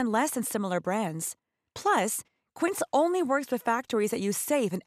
less than similar brands. Plus, Quince only works with factories that use safe and